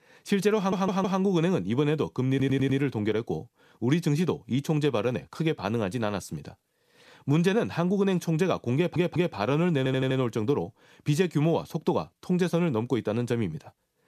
실제로 한국은행은 이번에도 금리를 동결했고 우리 증시도 이 총재 발언에 크게 반응하진 않았습니다. 문제는 한국은행 총재가 공개 발언을 내놓을 정도로 비의 규모와 속도가 통제선을 넘고 있다는 점입니다.